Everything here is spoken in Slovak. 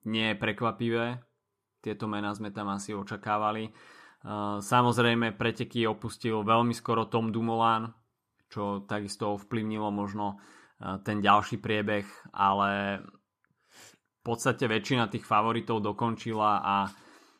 nie je prekvapivé. Tieto mená sme tam asi očakávali. Samozrejme, preteky opustil veľmi skoro Tom Dumolán, čo takisto vplyvnilo možno ten ďalší priebeh, ale v podstate väčšina tých favoritov dokončila a